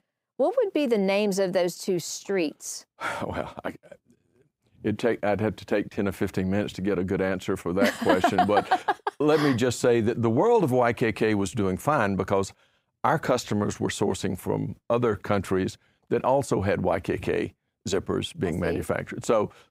what would be the names of those two streets? Well, I it take I'd have to take 10 or 15 minutes to get a good answer for that question, but let me just say that the world of YKK was doing fine because our customers were sourcing from other countries that also had YKK zippers being manufactured. So,